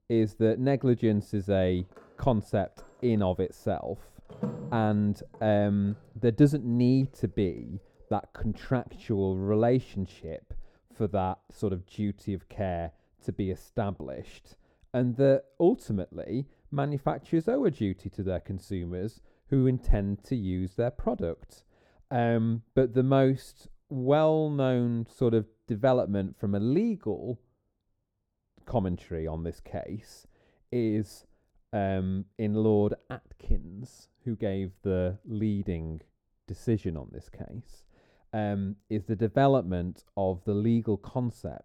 is that negligence is a concept in of itself and um, there doesn't need to be that contractual relationship for that sort of duty of care to be established. and that ultimately manufacturers owe a duty to their consumers who intend to use their product. Um, but the most well-known sort of development from a legal commentary on this case is. Um, in lord atkins, who gave the leading decision on this case, um, is the development of the legal